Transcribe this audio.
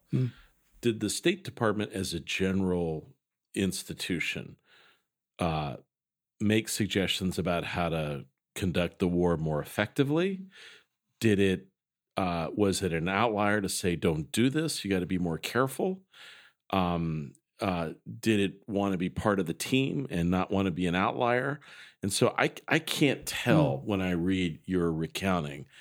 mm. did the state department as a general institution uh, make suggestions about how to conduct the war more effectively did it uh, was it an outlier to say don't do this you got to be more careful um, uh, did it want to be part of the team and not want to be an outlier? And so I, I can't tell mm. when I read your recounting mm.